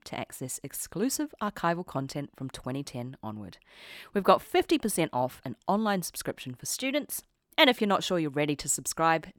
to access exclusive archival content from 2010 onward. We've got 50% off an online subscription for students. And if you're not sure you're ready to subscribe,